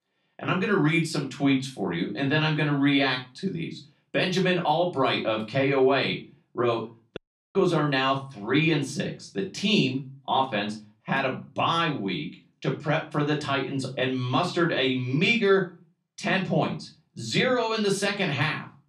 And I'm going to read some tweets for you and then I'm going to react to these. Benjamin Albright of KOA wrote The Broncos are now three and six. The team offense had a bye week to prep for the Titans and mustered a meager 10 points. Zero in the second half.